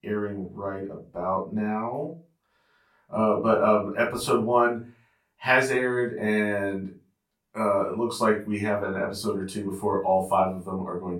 airing right about now. Uh, but um, episode 1 has aired and uh, it looks like we have an episode or two before all five of them are going